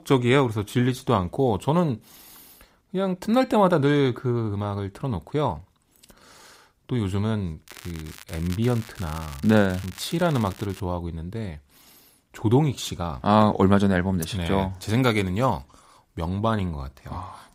그래서 질리지도 않고. 저는 그냥 틈날 때마다 늘그 음악을 틀어놓고요. 또 요즘은 그 엠비언트나. 네. 좀 치열한 음악들을 좋아하고 있는데. 조동익 씨가. 아, 얼마 전에 앨범 내셨죠. 네, 제 생각에는요. 명반인 것 같아요.